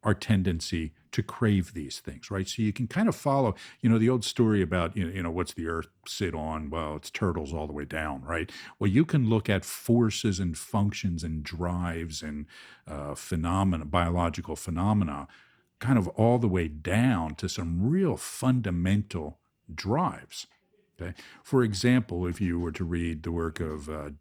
our tendency to crave these things right so you can kind of follow you know the old story about you know, you know what's the earth sit on well it's turtles all the way down right well you can look at forces and functions and drives and uh, phenomena, biological phenomena kind of all the way down to some real fundamental drives okay for example if you were to read the work of